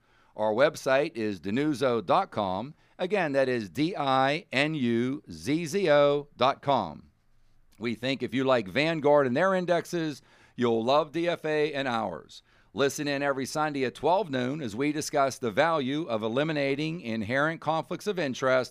Our website is denuzo.com. Again, that is d i n u z z o.com. We think if you like Vanguard and their indexes, you'll love DFA and ours. Listen in every Sunday at 12 noon as we discuss the value of eliminating inherent conflicts of